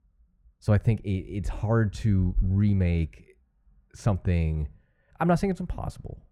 So I think it, it's hard to remake something. I'm not saying it's impossible,